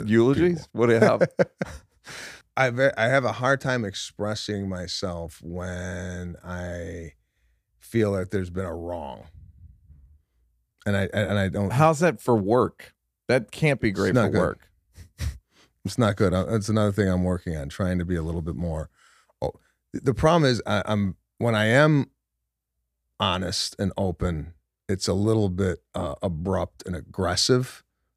eulogies. What do you have? I ver- I have a hard time expressing myself when I feel that like there's been a wrong, and I and I don't. How's that for work? That can't be great not for good. work. It's not good. That's another thing I'm working on, trying to be a little bit more. Oh. The problem is, I, I'm when I am honest and open, it's a little bit uh, abrupt and aggressive,